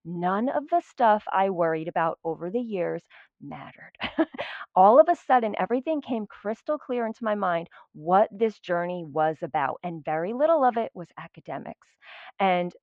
none of the stuff I worried about over the years mattered all of a sudden everything came crystal clear into my mind what this journey was about and very little of it was academics and